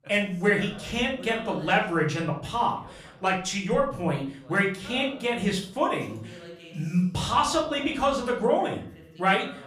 and where he can't get the leverage and the pop, like to your point, where he can't get his footing, possibly because of the groin. Right,